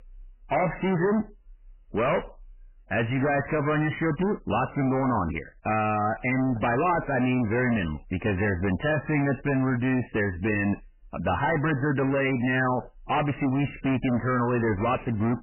Off-season, well, as you guys cover on your show too lots been going on here uh and by lots i mean very minimal because there's been testing that's been reduced there's been the hybrids are delayed now obviously we speak internally there's lots of group